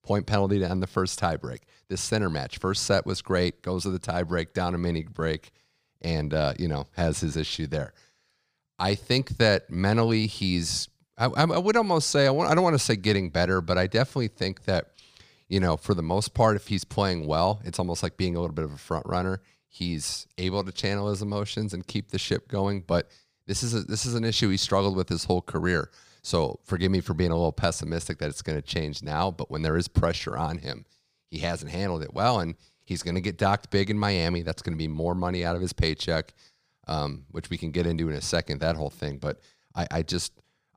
point penalty to end the first tiebreak. This center match first set was great, goes to the tiebreak, down a mini break. And uh, you know has his issue there. I think that mentally he's—I I would almost say—I don't want to say getting better, but I definitely think that you know for the most part, if he's playing well, it's almost like being a little bit of a front runner. He's able to channel his emotions and keep the ship going. But this is a, this is an issue he struggled with his whole career. So forgive me for being a little pessimistic that it's going to change now. But when there is pressure on him, he hasn't handled it well, and. He's gonna get docked big in Miami. That's gonna be more money out of his paycheck. Um, which we can get into in a second, that whole thing. But I, I just